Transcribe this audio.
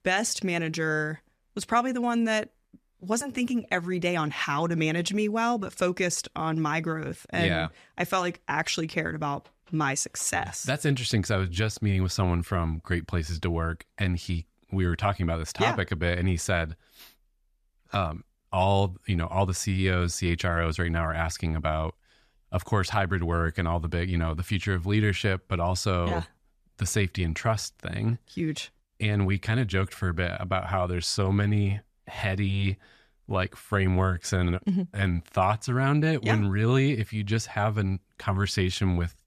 best manager was probably the one that wasn't thinking every day on how to manage me well, but focused on my growth, and yeah. I felt like actually cared about my success. That's interesting because I was just meeting with someone from Great Places to Work, and he, we were talking about this topic yeah. a bit, and he said, "Um, all you know, all the CEOs, CHROs, right now are asking about, of course, hybrid work and all the big, you know, the future of leadership, but also yeah. the safety and trust thing. Huge." And we kind of joked for a bit about how there's so many. Heady, like frameworks and mm-hmm. and thoughts around it. Yep. When really, if you just have a conversation with